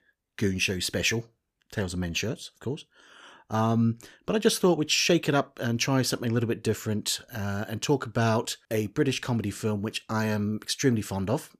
Goon Show special, Tales of Men's Shirts, of course. Um, but I just thought we'd shake it up and try something a little bit different, uh, and talk about a British comedy film which I am extremely fond of,